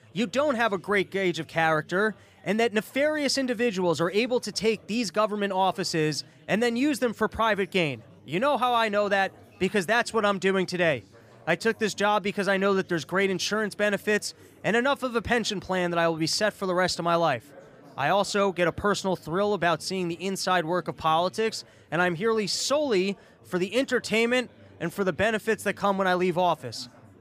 you don't have a great gauge of character and that nefarious individuals are able to take these government offices and then use them for private gain. You know how I know that? Because that's what I'm doing today. I took this job because I know that there's great insurance benefits and enough of a pension plan that I will be set for the rest of my life. I also get a personal thrill about seeing the inside work of politics, and I'm here least solely for the entertainment. And for the benefits that come when I leave office.